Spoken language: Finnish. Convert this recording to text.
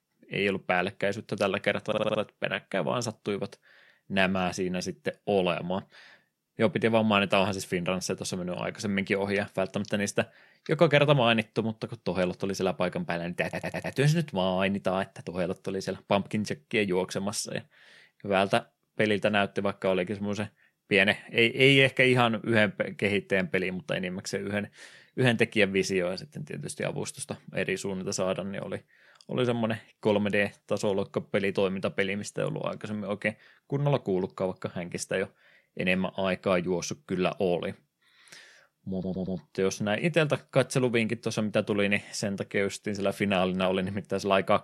ei ollut päällekkäisyyttä tällä kertaa, että peräkkäin vaan sattuivat nämä siinä sitten olemaan. Joo, piti vaan mainita, onhan siis Finranssia tuossa mennyt aikaisemminkin ohi, välttämättä niistä joka kerta mainittu, mutta kun tohelut oli siellä paikan päällä, niin täytyy nyt mainita, että tohellot oli siellä pumpkin juoksemassa, ja hyvältä peliltä näytti, vaikka olikin semmoisen pienen, ei, ei ehkä ihan yhden kehittäjän peli, mutta enimmäkseen yhden yhden tekijän visio ja sitten tietysti avustusta eri suunnilta saada, niin oli, oli semmoinen 3D-tasolokkapeli, toimintapeli, mistä ei ollut aikaisemmin oikein kunnolla kuullutkaan, vaikka henkistä jo enemmän aikaa juossu kyllä oli. Mutta jos näin itseltä katseluvinkit tuossa, mitä tuli, niin sen takia just sillä finaalina oli nimittäin lai